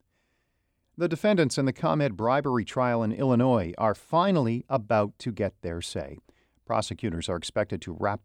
The defendants in the ComEd bribery trial in Illinois are finally about to get their say. Prosecutors are expected to wrap